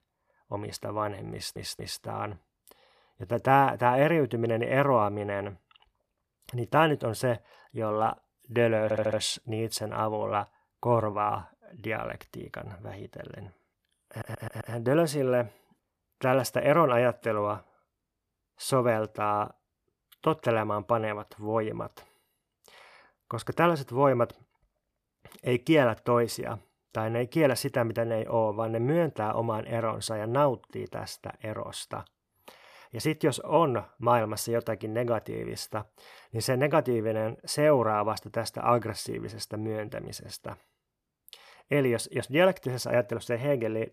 omista vanhemmistaan. Ja tämä eriytyminen ja eroaminen niin tämä nyt on se, jolla Deleuze niitsen avulla korvaa dialektiikan vähitellen. Hän Delösille tällaista eron ajattelua soveltaa tottelemaan panevat voimat, koska tällaiset voimat ei kielä toisia tai ne ei kielä sitä, mitä ne ei ole, vaan ne myöntää oman eronsa ja nauttii tästä erosta. Ja sitten jos on maailmassa jotakin negatiivista, niin se negatiivinen seuraa vasta tästä aggressiivisesta myöntämisestä. Eli jos, jos dialektisessa ajattelussa ja Hegelin